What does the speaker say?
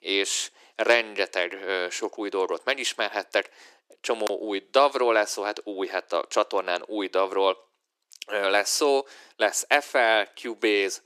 és rengeteg ö, sok új dolgot megismerhettek, csomó új davról lesz szó, hát új, hát a csatornán új davról lesz szó, lesz FL, Cubase,